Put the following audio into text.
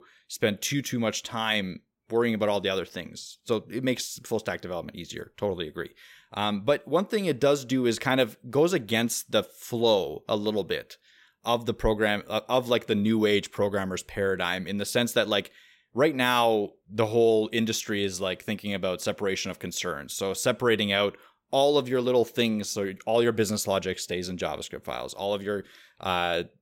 spend too, too much time worrying about all the other things. So it makes full stack development easier. Totally agree. Um, but one thing it does do is kind of goes against the flow a little bit. Of the program of like the new age programmers paradigm, in the sense that like right now, the whole industry is like thinking about separation of concerns, so separating out all of your little things. So, all your business logic stays in JavaScript files, all of your uh